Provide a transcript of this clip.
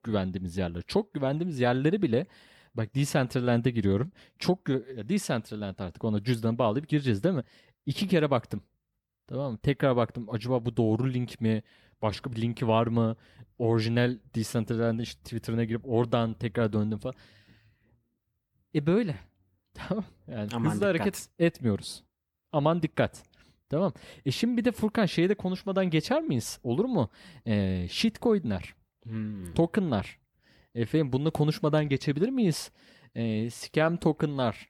güvendiğimiz yerler. Çok güvendiğimiz yerleri bile bak Decentraland'e giriyorum. Çok gü- Decentraland artık ona cüzdanı bağlayıp gireceğiz değil mi? İki kere baktım. Tamam mı? Tekrar baktım. Acaba bu doğru link mi? Başka bir linki var mı? Orijinal Decentraland'e işte Twitter'ına girip oradan tekrar döndüm falan. E böyle. Tamam. yani hızlı hareket etmiyoruz. Aman dikkat. Tamam. E şimdi bir de Furkan şeyde konuşmadan geçer miyiz? Olur mu? E, shitcoin'ler hmm. token'lar. Efendim bununla konuşmadan geçebilir miyiz? E, scam token'lar